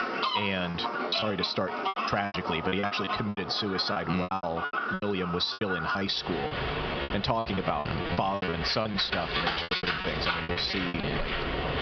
and sorry to start tragically but he actually committed suicide mm. while william was still in high school and talking about oh, father and son stuff and interpreting things i mean we'll see yeah. like